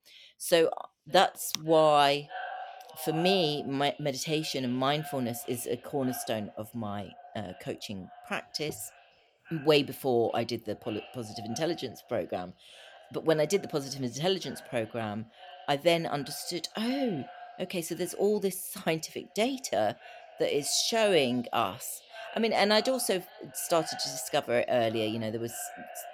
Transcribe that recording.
So that's why, for me, my meditation and mindfulness is a cornerstone of my uh, coaching practice way before I did the positive intelligence program. But when I did the positive intelligence program, I then understood oh, okay, so there's all this scientific data. That is showing us. I mean, and I'd also started to discover it earlier, you know, there was